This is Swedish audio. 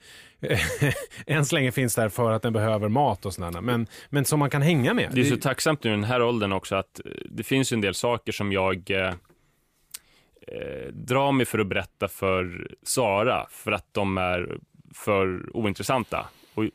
än så länge finns där för att den behöver mat och sådär men, men som man kan hänga med. Det är så tacksamt nu i den här åldern också att det finns en del saker som jag, dra mig för att berätta för Sara, för att de är för ointressanta. Och